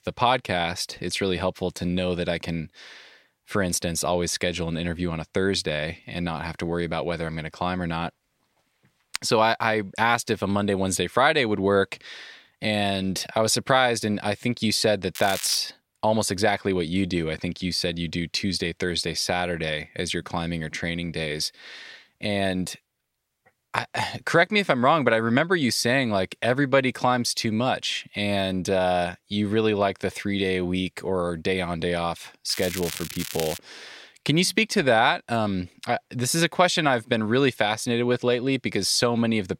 the podcast. It's really helpful to know that I can. For instance, always schedule an interview on a Thursday and not have to worry about whether I'm going to climb or not. So I, I asked if a Monday, Wednesday, Friday would work. And I was surprised. And I think you said that that's almost exactly what you do. I think you said you do Tuesday, Thursday, Saturday as you're climbing your climbing or training days. And I, correct me if i'm wrong but i remember you saying like everybody climbs too much and uh, you really like the three day a week or day on day off schedule for people can you speak to that um, I, this is a question i've been really fascinated with lately because so many of the